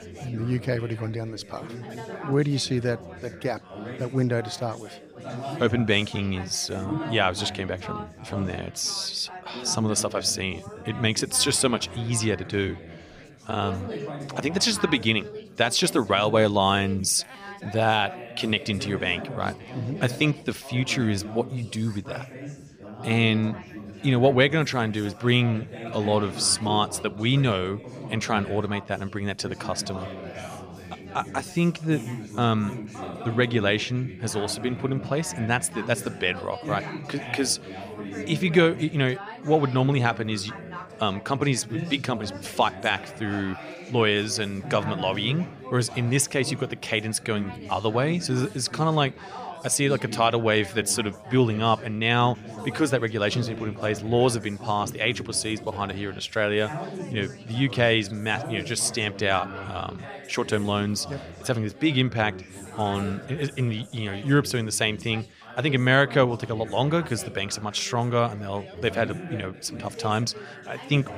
and the UK already gone down this path, where do you see that that gap, that window to start with? Open banking is, um, yeah, I was just came back from from there. It's ugh, some of the stuff I've seen. It makes it's just so much easier to do. Um, I think that's just the beginning. That's just the railway lines that connect into your bank, right? Mm-hmm. I think the future is what you do with that, and you know what we're going to try and do is bring. A lot of smarts that we know and try and automate that and bring that to the customer. I, I think that um, the regulation has also been put in place, and that's the, that's the bedrock, right? Because if you go, you know, what would normally happen is you, um, companies, big companies, would fight back through lawyers and government lobbying. Whereas in this case, you've got the cadence going the other way, so it's kind of like. I see like a tidal wave that's sort of building up. And now because that regulation has been put in place, laws have been passed. The ACCC is behind it here in Australia. You know, the UK is mass, you know, just stamped out um, short-term loans. Yep. It's having this big impact on, in the you know, Europe's doing the same thing. I think America will take a lot longer because the banks are much stronger and they'll, they've had, a, you know, some tough times. But I think